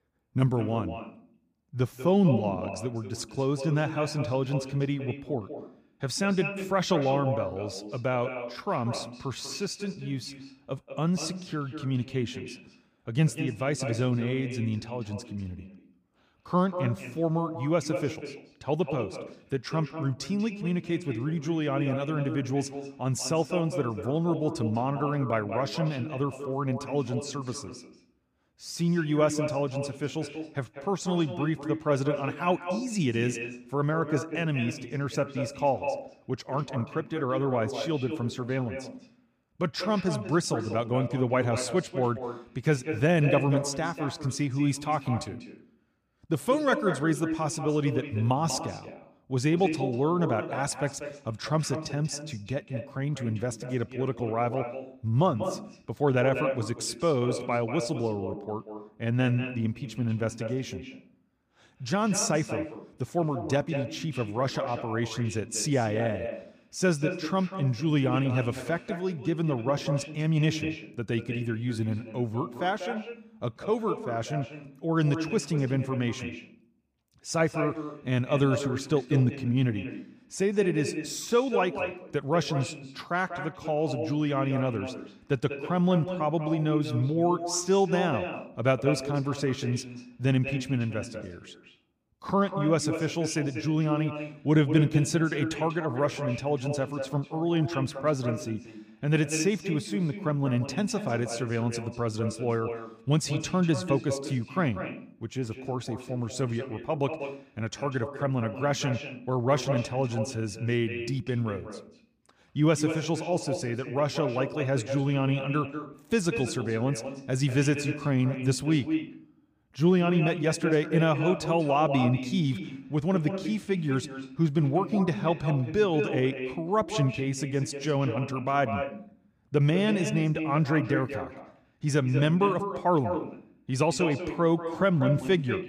Number one. The phone logs that were disclosed in that House Intelligence Committee report have sounded fresh alarm bells about Trump's persistent use of unsecured communications against the advice of his own aides and in the intelligence community. Current and former U.S. officials tell the Post that Trump routinely communicates with Rudy Giuliani and other individuals on cell phones that are vulnerable to monitoring by Russian and other foreign intelligence services. Senior U.S. intelligence officials have personally briefed the president on how easy it is for America's enemies to intercept these calls, which aren't encrypted or otherwise shielded from surveillance. But Trump has bristled about going through the White House switchboard because then government staffers can see who he's talking to. The phone records raise the possibility that Moscow was able to learn about aspects of Trump's attempts to get Ukraine to investigate a political rival months before that effort was exposed by a whistleblower report and then the impeachment investigation. John Cypher, the former deputy chief of Russia operations at CIA, says that Trump and Giuliani have effectively given the Russians ammunition that they could either use in an overt fashion, a covert fashion, or in the twisting of information. Cypher and others who are still in the community say that it is so likely that Russians tracked the calls of Giuliani and others. That the Kremlin probably knows more still now about those conversations than impeachment investigators. Current U.S. officials say that Giuliani would have been considered a target of Russian intelligence efforts from early in Trump's presidency, and that it's safe to assume the Kremlin intensified its surveillance of the president's lawyer once he turned his focus to Ukraine, which is, of course, a former Soviet republic and a target of Kremlin aggression where Russian intelligence has made deep inroads us officials also say that russia likely has giuliani under physical surveillance as he visits ukraine this week. giuliani met yesterday in a hotel lobby in kiev with one of the key figures who's been working to help him build a corruption case against joe and hunter biden. the man is named andrei derkach. he's a member of parliament. he's also a pro-kremlin figure.